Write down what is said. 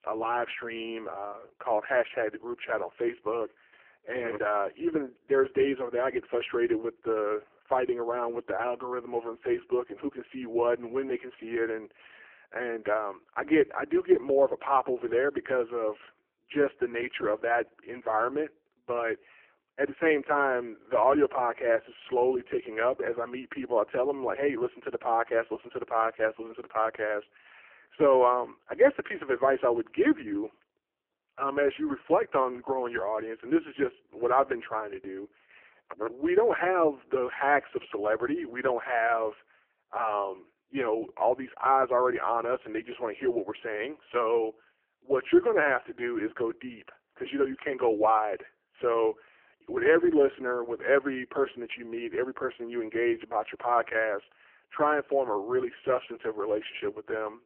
a live stream uh called hashtag the group chat on Facebook. And, uh, even there's days over there, I get frustrated with the fighting around with the algorithm over in Facebook and who can see what and when they can see it. And, and, um, I get, I do get more of a pop over there because of just the nature of that environment. But at the same time, the audio podcast is slowly ticking up as I meet people. I tell them like, Hey, listen to the podcast, listen to the podcast, listen to the podcast. So, um, I guess the piece of advice I would give you. Um, as you reflect on growing your audience, and this is just what I've been trying to do, we don't have the hacks of celebrity. We don't have, um, you know, all these eyes already on us and they just want to hear what we're saying. So what you're going to have to do is go deep because, you know, you can't go wide. So with every listener, with every person that you meet, every person you engage about your podcast, try and form a really substantive relationship with them